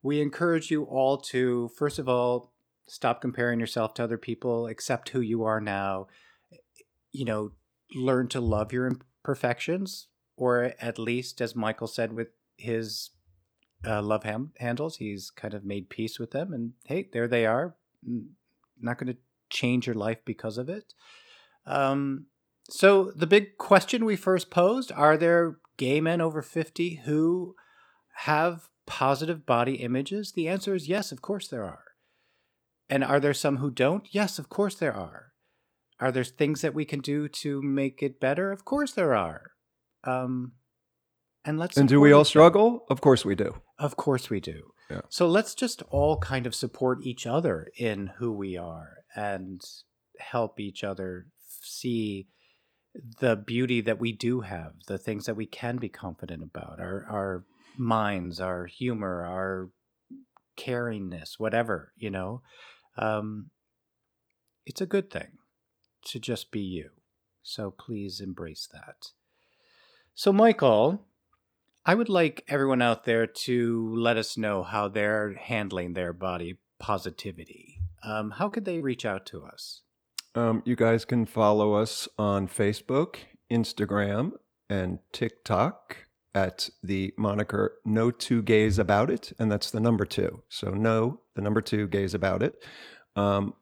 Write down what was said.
we encourage you all to, first of all, stop comparing yourself to other people, accept who you are now, you know. Learn to love your imperfections, or at least as Michael said with his uh, love ham- handles, he's kind of made peace with them. And hey, there they are, not going to change your life because of it. Um, so the big question we first posed are there gay men over 50 who have positive body images? The answer is yes, of course there are, and are there some who don't? Yes, of course there are. Are there things that we can do to make it better? Of course there are. Um, and let's. And do we all them. struggle? Of course we do. Of course we do. Yeah. So let's just all kind of support each other in who we are and help each other see the beauty that we do have, the things that we can be confident about, our, our minds, our humor, our caringness, whatever, you know? Um, it's a good thing. To just be you. So please embrace that. So, Michael, I would like everyone out there to let us know how they're handling their body positivity. Um, how could they reach out to us? Um, you guys can follow us on Facebook, Instagram, and TikTok at the moniker No Two Gaze About It. And that's the number two. So, No, the number two gaze about it. Um,